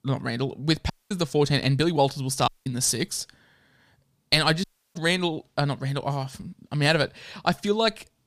not Randall, with Pakes as the 14, and Billy Walters will start in the six. And I just like Randall, uh, not Randall, oh, I'm out of it. I feel like